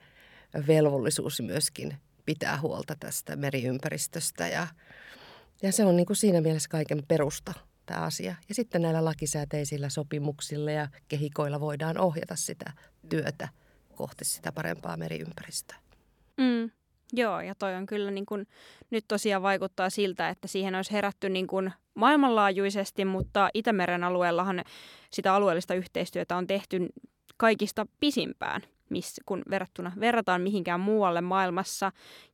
velvollisuus myöskin pitää huolta tästä meriympäristöstä. Ja, ja se on niin kuin siinä mielessä kaiken perusta tämä asia. Ja sitten näillä lakisääteisillä sopimuksilla ja kehikoilla voidaan ohjata sitä työtä kohti sitä parempaa meriympäristöä. Mm. Joo, ja toi on kyllä niin kuin, nyt tosiaan vaikuttaa siltä, että siihen olisi herätty niin maailmanlaajuisesti, mutta Itämeren alueellahan sitä alueellista yhteistyötä on tehty kaikista pisimpään. Miss, kun verrattuna verrataan mihinkään muualle maailmassa